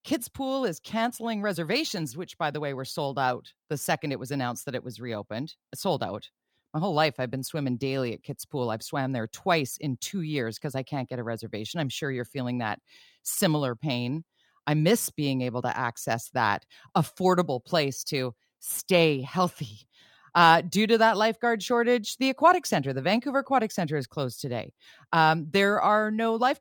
Kits Pool is canceling reservations, which, by the way, were sold out the second it was announced that it was reopened. Sold out. My whole life, I've been swimming daily at Kits Pool. I've swam there twice in two years because I can't get a reservation. I'm sure you're feeling that similar pain. I miss being able to access that affordable place to stay healthy. Uh, due to that lifeguard shortage, the Aquatic Center, the Vancouver Aquatic Center, is closed today. Um, there are no